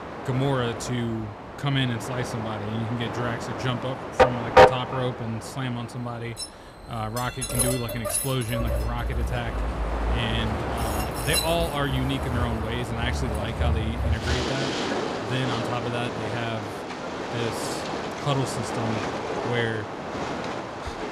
Gamora to come in and slice somebody you can get drax to jump up from like the top rope and slam on somebody uh, rocket can do like an explosion like a rocket attack and uh, they all are unique in their own ways and i actually like how they integrate that then on top of that they have this huddle system where